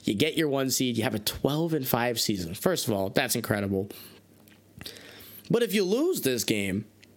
You get your one seed, you have a 12 and 5 season. First of all, that's incredible. But if you lose this game